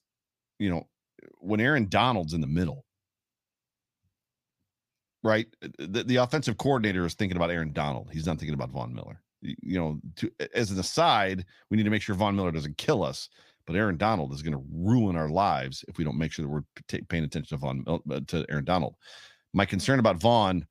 you know, when Aaron Donald's in the middle. Right, the, the offensive coordinator is thinking about Aaron Donald. He's not thinking about Vaughn Miller. You, you know, to, as an aside, we need to make sure Von Miller doesn't kill us. But Aaron Donald is going to ruin our lives if we don't make sure that we're ta- paying attention to Von uh, to Aaron Donald. My concern about Vaughn